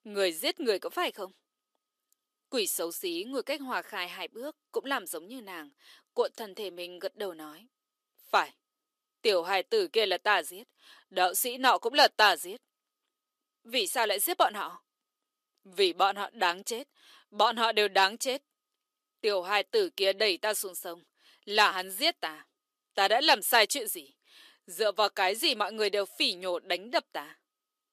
Người giết người có phải không? Quỷ xấu xí ngồi cách hòa khai hai bước cũng làm giống như nàng. Cuộn thần thể mình gật đầu nói. Phải. Tiểu hài tử kia là ta giết. Đạo sĩ nọ cũng là ta giết. Vì sao lại giết bọn họ? Vì bọn họ đáng chết. Bọn họ đều đáng chết. Tiểu hài tử kia đẩy ta xuống sông. Là hắn giết ta. Ta đã làm sai chuyện gì? Dựa vào cái gì mọi người đều phỉ nhổ đánh đập ta?